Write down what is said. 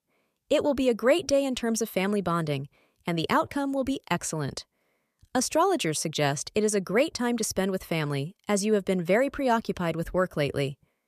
It will be a great day in terms of family bonding, and the outcome will be excellent. Astrologers suggest it is a great time to spend with family, as you have been very preoccupied with work lately.